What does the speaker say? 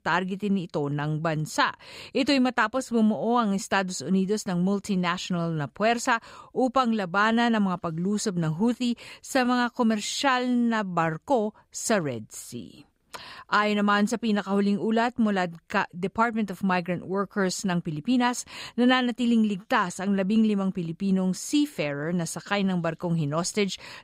targetin ito ng bansa. Ito ay matapos bumuo ang Estados Unidos ng multinational na puwersa upang labanan ang mga paglusob ng Houthi sa mga komersyal na barko sa Red Sea. Ayon naman sa pinakahuling ulat mula sa Department of Migrant Workers ng Pilipinas, nananatiling ligtas ang labing limang Pilipinong seafarer na sakay ng barkong hinostage